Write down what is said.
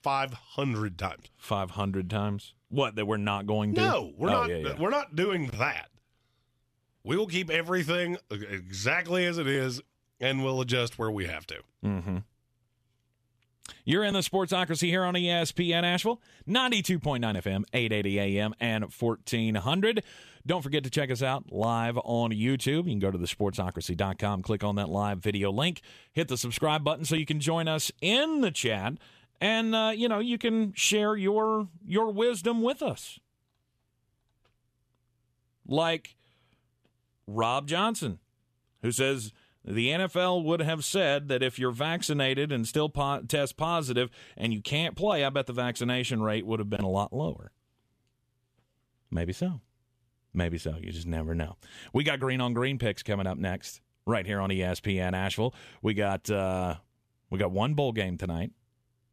500 times. 500 times? What, that we're not going to do are No, we're, oh, not, yeah, yeah. we're not doing that. We will keep everything exactly as it is and we'll adjust where we have to. Mm hmm. You're in the Sportsocracy here on ESPN Asheville, 92.9 FM, 8:80 a.m. and 1400. Don't forget to check us out live on YouTube. You can go to the sportsocracy.com, click on that live video link, hit the subscribe button so you can join us in the chat and uh, you know, you can share your your wisdom with us. Like Rob Johnson, who says the NFL would have said that if you're vaccinated and still po- test positive and you can't play, I bet the vaccination rate would have been a lot lower. Maybe so, maybe so. You just never know. We got green on green picks coming up next, right here on ESPN Asheville. We got uh, we got one bowl game tonight.